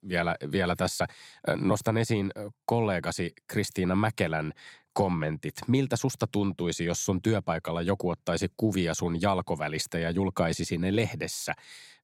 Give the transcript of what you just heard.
vielä, vielä tässä. Nostan esiin kollegasi Kristiina Mäkelän kommentit. Miltä susta tuntuisi, jos sun työpaikalla joku ottaisi kuvia sun jalkovälistä ja julkaisi sinne lehdessä?